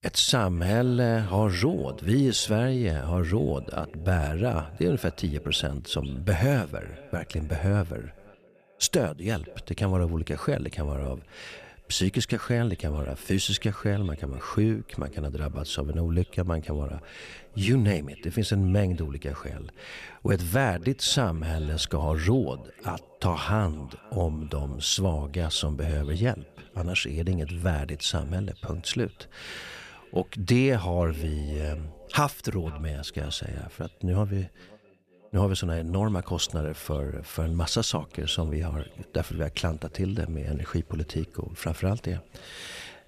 ett samhälle har råd, vi i Sverige har råd att bära, det är ungefär 10% som behöver, verkligen behöver stöd, hjälp. Det kan vara av olika skäl, det kan vara av psykiska skäl, det kan vara fysiska skäl, man kan vara sjuk, man kan ha drabbats av en olycka, man kan vara... You name it, det finns en mängd olika skäl. Och ett värdigt samhälle ska ha råd att ta hand om de svaga som behöver hjälp. Annars är det inget värdigt samhälle, punkt slut. Och det har vi haft råd med ska jag säga, för att nu har vi nu har vi sådana enorma kostnader för, för en massa saker som vi har därför vi har klantat till det med energipolitik och framförallt det.